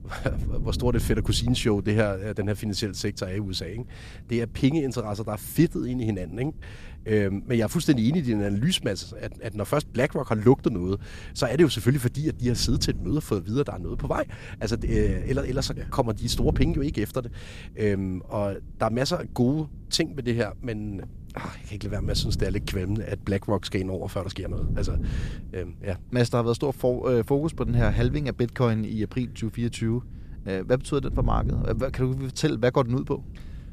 hvor stort det og kusinshow, her, den her finansielle sektor er i USA. Ikke? Det er pengeinteresser, der er fittet ind i hinanden. Ikke? Øh, men jeg er fuldstændig enig i din analyse at, at når først BlackRock har lugtet noget, så er det jo selvfølgelig fordi, at de har siddet til et møde og fået videre, at der er noget på vej. Altså, det, eller, eller så kommer de store penge jo ikke efter det. Øh, og der er masser af gode ting med det her, men... Jeg kan ikke lade være med at synes, det er lidt kvemme, at BlackRock skal ind over, før der sker noget. Altså, øhm, ja. Master, der har været stor for, øh, fokus på den her halving af bitcoin i april 2024. Hvad betyder den for markedet? Kan du fortælle, hvad går den ud på?